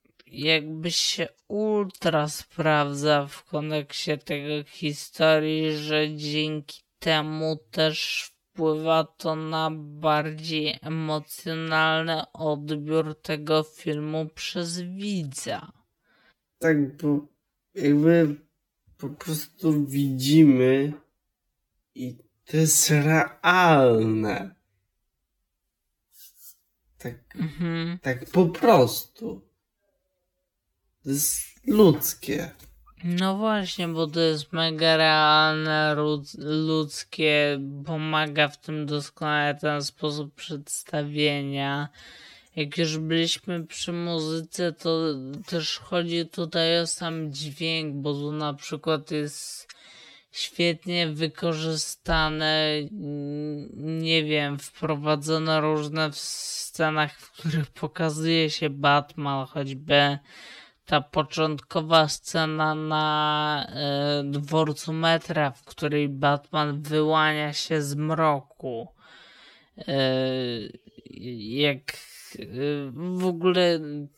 jakby się ultra sprawdza w kontekście tego historii, że dzięki temu też wpływa to na bardziej emocjonalny odbiór tego filmu przez widza. Tak, bo jakby po prostu widzimy. I to jest realne, tak, mhm. tak po prostu, to jest ludzkie. No właśnie, bo to jest mega realne, ludzkie, pomaga w tym doskonale ten sposób przedstawienia. Jak już byliśmy przy muzyce, to też chodzi tutaj o sam dźwięk, bo tu na przykład jest świetnie wykorzystane, nie wiem, wprowadzono różne scenach, w których pokazuje się Batman, choćby ta początkowa scena na dworcu metra, w której Batman wyłania się z mroku. Jak w ogóle